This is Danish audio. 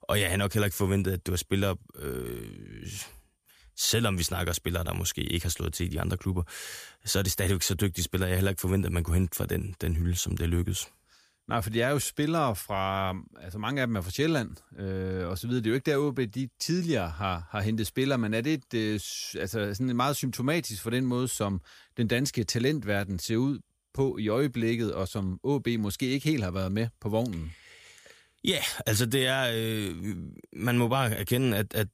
og jeg havde nok heller ikke forventet, at det var spillere, øh, selvom vi snakker spillere, der måske ikke har slået til i de andre klubber, så er det stadigvæk så dygtige spillere. Jeg har heller ikke forventet, at man kunne hente fra den, den hylde, som det lykkedes. Nej, for de er jo spillere fra, altså mange af dem er fra Sjælland, og så videre. Det er jo ikke der, at OB, de tidligere har, har hentet spillere, men er det, det altså sådan meget symptomatisk for den måde, som den danske talentverden ser ud på i øjeblikket, og som OB måske ikke helt har været med på vognen? Ja, yeah, altså det er, øh, man må bare erkende, at, at